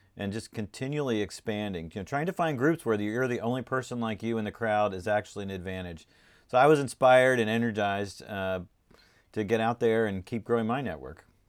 and just continually expanding. You know trying to find groups where you're the only person like you in the crowd is actually an advantage so i was inspired and energized uh, to get out there and keep growing my network